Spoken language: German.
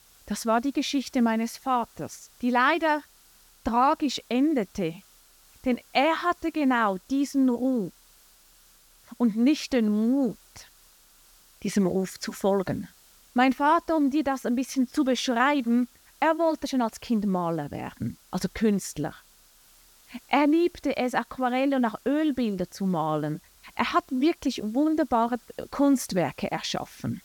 das war die Geschichte meines Vaters, die leider tragisch endete, denn er hatte genau diesen Ruf und nicht den Mut, diesem Ruf zu folgen. Mein Vater, um dir das ein bisschen zu beschreiben, er wollte schon als Kind Maler werden, also Künstler. Er liebte es, Aquarelle und auch Ölbilder zu malen. Er hat wirklich wunderbare Kunstwerke erschaffen.